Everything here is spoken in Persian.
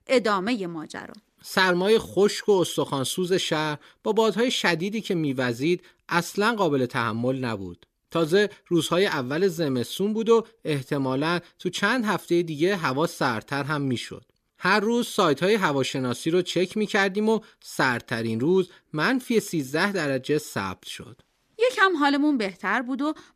ادامه ماجرا. سرمای خشک و استخانسوز شهر با بادهای شدیدی که میوزید اصلا قابل تحمل نبود. تازه روزهای اول زمستون بود و احتمالا تو چند هفته دیگه هوا سردتر هم میشد. هر روز سایت های هواشناسی رو چک می کردیم و سردترین روز منفی 13 درجه ثبت شد. یکم حالمون بهتر بود و